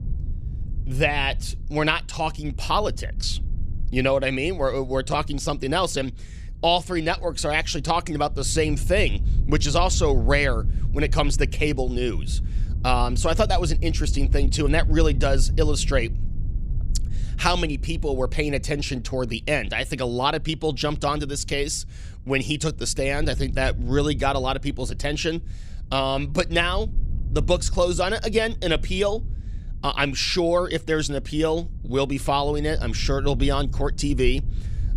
that we're not talking politics you know what i mean we're, we're talking something else and all three networks are actually talking about the same thing which is also rare when it comes to cable news um, so i thought that was an interesting thing too and that really does illustrate how many people were paying attention toward the end. I think a lot of people jumped onto this case when he took the stand. I think that really got a lot of people's attention. Um, but now the book's close on it. Again, an appeal. Uh, I'm sure if there's an appeal, we'll be following it. I'm sure it'll be on court TV.